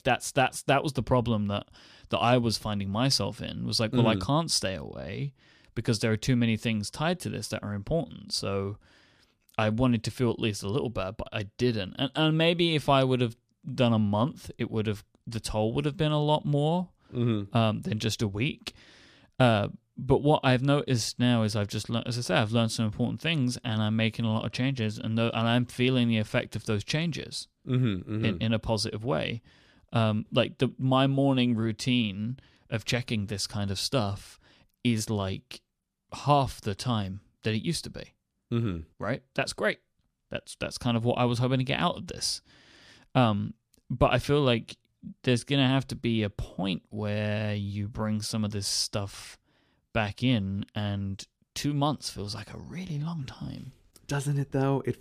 that's that's that was the problem that that I was finding myself in was like well mm-hmm. I can't stay away because there are too many things tied to this that are important. So I wanted to feel at least a little bad, but I didn't. And and maybe if I would have done a month, it would have the toll would have been a lot more mm-hmm. um than just a week. Uh but what I've noticed now is I've just learned, as I said, I've learned some important things and I'm making a lot of changes and, th- and I'm feeling the effect of those changes mm-hmm, mm-hmm. In, in a positive way. Um, like the, my morning routine of checking this kind of stuff is like half the time that it used to be. Mm-hmm. Right? That's great. That's, that's kind of what I was hoping to get out of this. Um, but I feel like there's going to have to be a point where you bring some of this stuff back in and 2 months feels like a really long time doesn't it though it